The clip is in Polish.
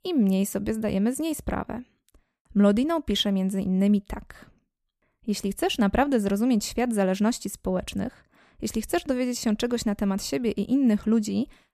i mniej sobie zdajemy z niej sprawę. Mlodiną pisze między innymi tak: Jeśli chcesz naprawdę zrozumieć świat zależności społecznych, jeśli chcesz dowiedzieć się czegoś na temat siebie i innych ludzi,